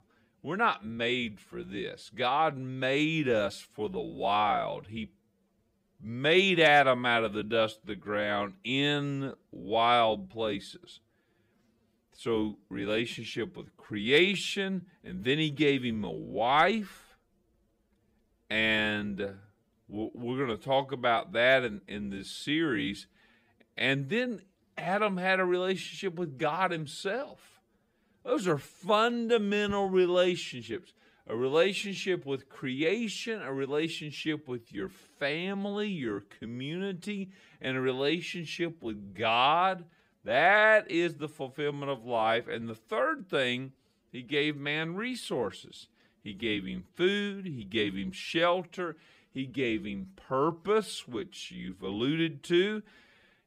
we're not made for this god made us for the wild he made adam out of the dust of the ground in wild places so, relationship with creation, and then he gave him a wife, and we're going to talk about that in, in this series. And then Adam had a relationship with God himself. Those are fundamental relationships. A relationship with creation, a relationship with your family, your community, and a relationship with God. That is the fulfillment of life. And the third thing, he gave man resources. He gave him food, he gave him shelter, he gave him purpose, which you've alluded to